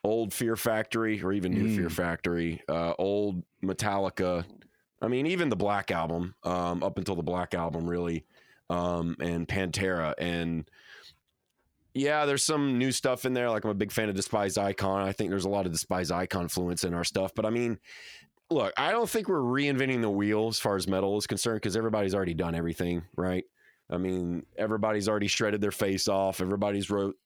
old Fear Factory or even New mm. Fear Factory, uh old Metallica. I mean, even the black album, um, up until the black album really, um, and Pantera and yeah, there's some new stuff in there. Like I'm a big fan of Despised Icon. I think there's a lot of Despised Icon fluence in our stuff. But I mean, look, I don't think we're reinventing the wheel as far as metal is concerned, because everybody's already done everything, right? I mean, everybody's already shredded their face off. Everybody's wrote